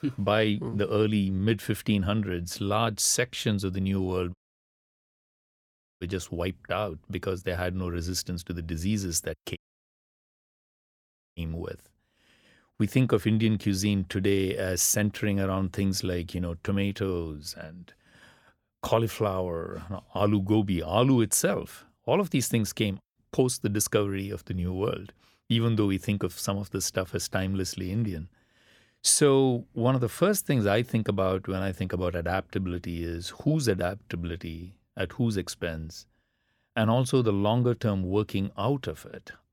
by the early mid 1500s large sections of the new world were just wiped out because they had no resistance to the diseases that came with we think of indian cuisine today as centering around things like you know tomatoes and cauliflower alu gobi alu itself all of these things came post the discovery of the new world even though we think of some of this stuff as timelessly Indian. So, one of the first things I think about when I think about adaptability is whose adaptability, at whose expense, and also the longer term working out of it.